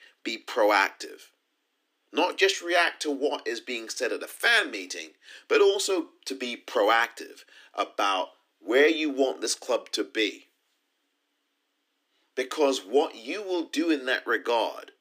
be proactive. Not just react to what is being said at a fan meeting, but also to be proactive about where you want this club to be. Because what you will do in that regard